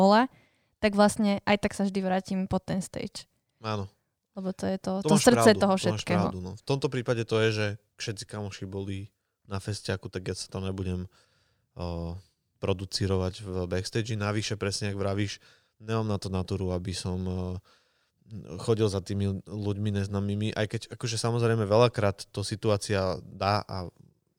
tak vlastne aj tak sa vždy vrátim po ten stage. Áno. Lebo to je to, to, to srdce máš prádu, je toho všetkého. To no. V tomto prípade to je, že všetci kamoši boli na festiaku tak ja sa tam nebudem producírovať uh, producirovať v backstage. Navyše, presne, ak vravíš, nemám na to naturu, aby som uh, chodil za tými ľuďmi neznámymi. Aj keď, akože samozrejme, veľakrát to situácia dá a